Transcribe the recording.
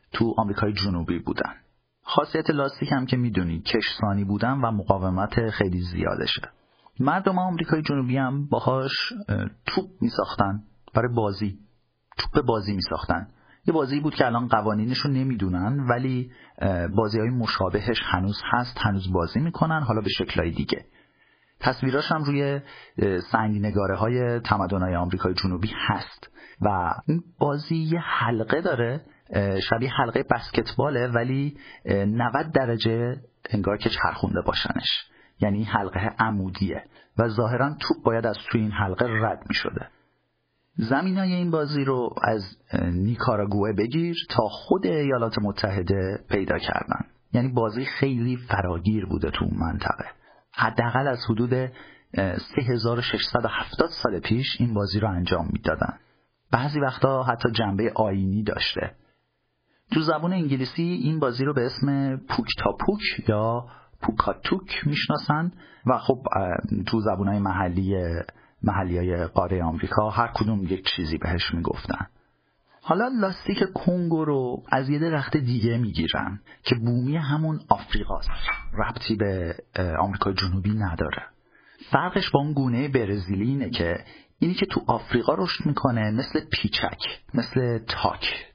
تو آمریکای جنوبی بودن. خاصیت لاستیک هم که می دونی کشسانی بودن و مقاومت خیلی زیادشه. مردم ها آمریکای جنوبی هم باهاش توپ می ساختن برای بازی. توپ بازی می ساختن. یه بازی بود که الان قوانینش رو نمیدونن ولی بازی های مشابهش هنوز هست هنوز بازی میکنن حالا به شکلهای دیگه تصویراش هم روی سنگ نگاره های تمدن های جنوبی هست و این بازی یه حلقه داره شبیه حلقه بسکتباله ولی 90 درجه انگار که چرخونده باشنش یعنی حلقه عمودیه و ظاهران توپ باید از توی این حلقه رد میشده زمین های این بازی رو از نیکاراگوه بگیر تا خود ایالات متحده پیدا کردن یعنی بازی خیلی فراگیر بوده تو اون منطقه حداقل از حدود 3670 سال پیش این بازی رو انجام میدادن بعضی وقتا حتی جنبه آینی داشته تو زبون انگلیسی این بازی رو به اسم پوک تا پوک یا پوکاتوک میشناسن و خب تو زبونهای محلی محلی های قاره آمریکا هر کدوم یک چیزی بهش میگفتن حالا لاستیک کنگو رو از یه درخت دیگه میگیرن که بومی همون آفریقاست ربطی به آمریکا جنوبی نداره فرقش با اون گونه برزیلی اینه که اینی که تو آفریقا رشد میکنه مثل پیچک مثل تاک